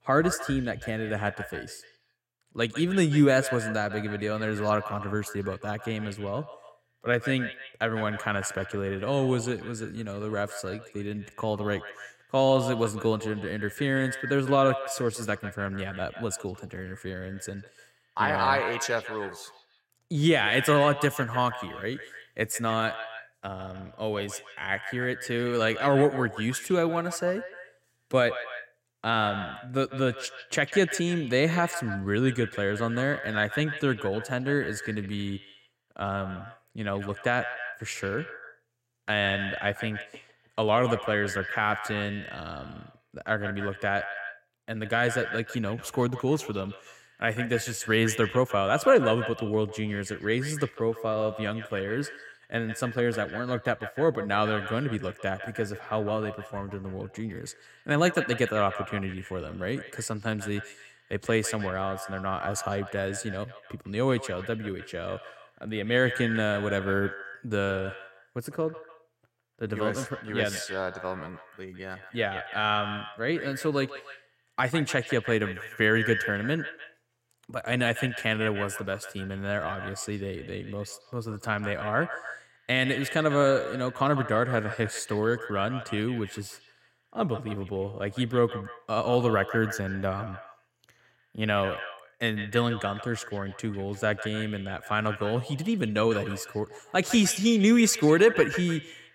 hardest team that Canada had to face like even the us wasn't that big of a deal and there's a lot of controversy about that game as well but i think everyone kind of speculated oh was it was it you know the refs like they didn't call the right calls it wasn't goaltender cool interference but there's a lot of sources that confirmed yeah that was goal cool tender interference and ihf rules yeah it's a lot different hockey right it's not um always accurate to like or what we're used to i want to say but um the the ch- your team, they have some really good players on there, and I think their goaltender is going to be, um, you know, looked at for sure. And I think a lot of the players, their captain, um, are going to be looked at, and the guys that like you know scored the goals for them. I think that's just raised their profile. That's what I love about the World Juniors; it raises the profile of young players. And some players that weren't looked at before, but now they're going to be looked at because of how well they performed in the World Juniors. And I like that they get that opportunity for them, right? Because sometimes they, they play somewhere else and they're not as hyped as you know people in the OHL, WHL, uh, the American, uh, whatever. The what's it called? The US, development. U.S. Yeah. Uh, development League, yeah, yeah, um, right. And so, like, I think Czechia played a very good tournament, but and I think Canada was the best team in there. Obviously, they they most most of the time they are. And it was kind of a, you know, Connor Bedard had a historic run too, which is unbelievable. Like he broke all the records, and um, you know, and Dylan Gunther scoring two goals that game and that final goal, he didn't even know that he scored. Like he he knew he scored it, but he